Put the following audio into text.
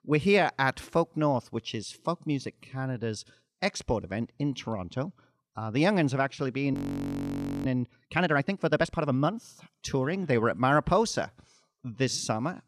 we're here at folk north which is folk music canada's export event in toronto uh, the young have actually been in Canada, I think for the best part of a month touring, they were at Mariposa this summer,